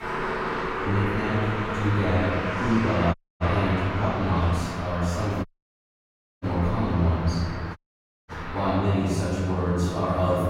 Knick knack, doodad, googa, and whatnot are some of the more common ones. While many such words are of